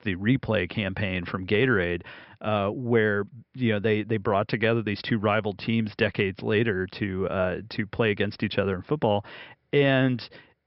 the replay campaign from Gatorade, uh, where you know they they brought together these two rival teams decades later to uh, to play against each other in football, and